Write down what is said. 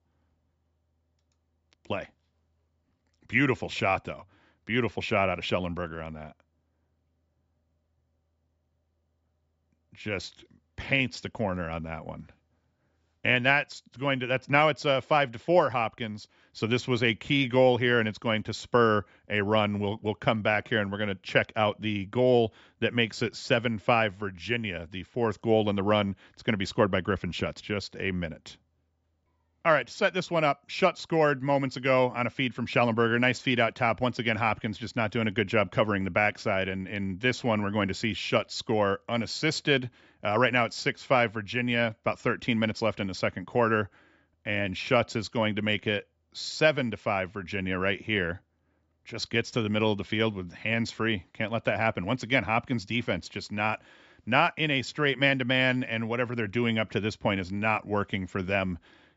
Play. Beautiful shot though. Beautiful shot out of Schellenberger on that. Just paints the corner on that one and that's going to that's now it's a 5 to 4 Hopkins so this was a key goal here and it's going to spur a run we'll we'll come back here and we're going to check out the goal that makes it 7-5 Virginia the fourth goal in the run it's going to be scored by Griffin shuts just a minute all right, to set this one up. shut scored moments ago on a feed from Schellenberger. nice feed out top once again. hopkins just not doing a good job covering the backside. and in this one, we're going to see shut score unassisted. Uh, right now it's 6-5 virginia, about 13 minutes left in the second quarter. and Shutt is going to make it 7-5 virginia right here. just gets to the middle of the field with hands free. can't let that happen. once again, hopkins defense just not, not in a straight man-to-man. and whatever they're doing up to this point is not working for them.